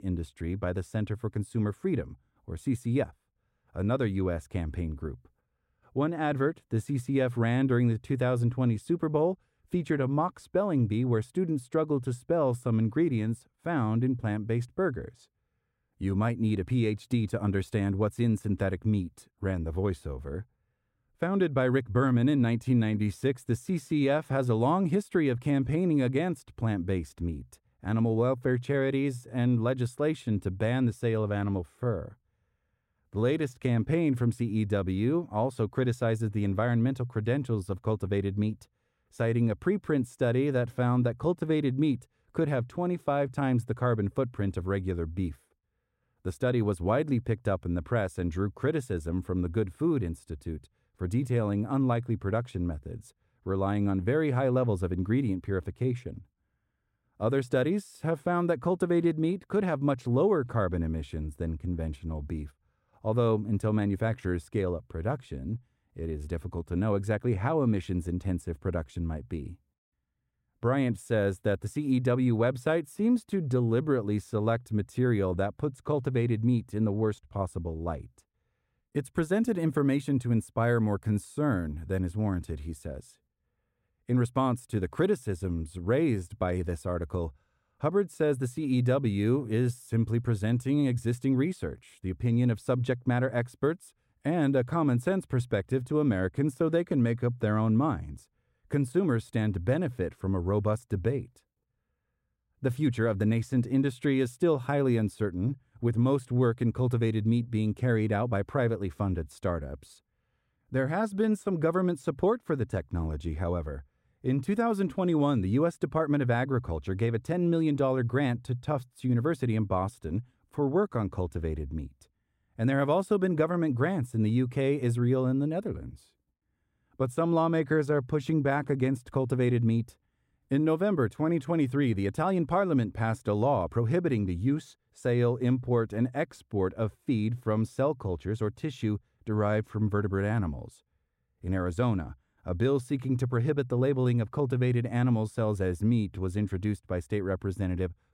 industry by the Center for Consumer Freedom, or CCF, another U.S. campaign group. One advert the CCF ran during the 2020 Super Bowl featured a mock spelling bee where students struggled to spell some ingredients found in plant based burgers. You might need a PhD to understand what's in synthetic meat, ran the voiceover. Founded by Rick Berman in 1996, the CCF has a long history of campaigning against plant based meat, animal welfare charities, and legislation to ban the sale of animal fur. The latest campaign from CEW also criticizes the environmental credentials of cultivated meat, citing a preprint study that found that cultivated meat could have 25 times the carbon footprint of regular beef. The study was widely picked up in the press and drew criticism from the Good Food Institute. For detailing unlikely production methods, relying on very high levels of ingredient purification. Other studies have found that cultivated meat could have much lower carbon emissions than conventional beef, although, until manufacturers scale up production, it is difficult to know exactly how emissions intensive production might be. Bryant says that the CEW website seems to deliberately select material that puts cultivated meat in the worst possible light. It's presented information to inspire more concern than is warranted, he says. In response to the criticisms raised by this article, Hubbard says the CEW is simply presenting existing research, the opinion of subject matter experts, and a common sense perspective to Americans so they can make up their own minds. Consumers stand to benefit from a robust debate. The future of the nascent industry is still highly uncertain, with most work in cultivated meat being carried out by privately funded startups. There has been some government support for the technology, however. In 2021, the U.S. Department of Agriculture gave a $10 million grant to Tufts University in Boston for work on cultivated meat. And there have also been government grants in the UK, Israel, and the Netherlands. But some lawmakers are pushing back against cultivated meat. In November 2023, the Italian Parliament passed a law prohibiting the use, sale, import, and export of feed from cell cultures or tissue derived from vertebrate animals. In Arizona, a bill seeking to prohibit the labeling of cultivated animal cells as meat was introduced by State Representative